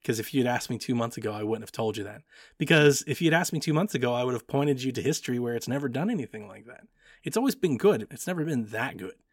Because if you'd asked me two months ago, I wouldn't have told you that. Because if you'd asked me two months ago, I would have pointed you to history where it's never done anything like that. It's always been good. It's never been that good.